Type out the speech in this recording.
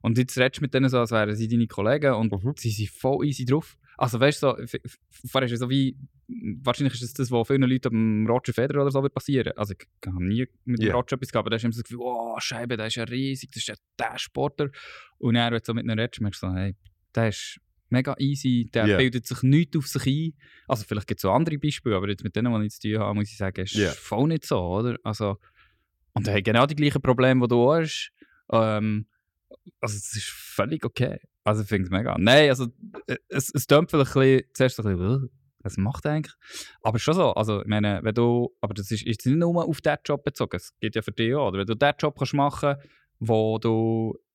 und jetzt redest mit denen so, als wären sie deine Kollegen und mhm. sie sind voll easy drauf. Also weißt so, f- f- du, so wie wahrscheinlich ist es das, was vielen Leuten am Roger Feder oder so passieren Also ich habe nie mit dem Roger etwas gehabt, aber so das Gefühl, Scheibe, der ist ja riesig, das ist ja der Sportler. Und er wird so mit einem redest, merkst du so, hey, der ist Mega easy, der yeah. bildet sich nichts auf sich ein. Also, vielleicht gibt es andere Beispiele, aber jetzt mit denen, was ich zu tun habe, muss ich sagen, es ist yeah. voll nicht so. Oder? Also, und er hat genau die gleichen Probleme, die du hast. Es ähm, also, ist völlig okay. Also ich fände nee, also, es mega. vielleicht ein bisschen, ein bisschen, uh, es tüft zuerst, was macht eigentlich Aber schon so. Also, ich meine, wenn du, aber das ist, ist nicht nur auf den Job bezogen, es geht ja für die oder Wenn du den Job kannst machen kannst, wo du